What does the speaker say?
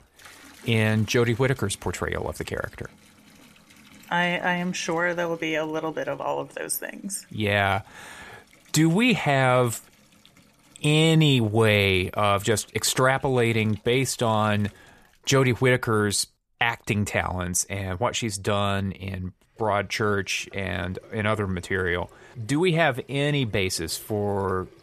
in Jodie Whitaker's portrayal of the character. I, I am sure there will be a little bit of all of those things. Yeah. Do we have any way of just extrapolating based on Jodie Whitaker's? Acting talents and what she's done in Broad Church and in other material. Do we have any basis for